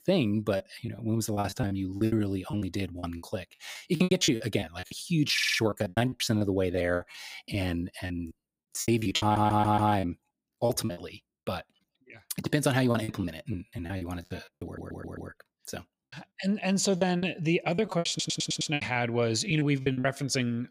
thing but you know when was the last time you literally only did one click it can get you again like a huge shortcut 90% of the way there and and save you time ultimately but yeah. it depends on how you want to implement it and, and how you want it to, to work so and, and so then the other question i had was you know we've been referencing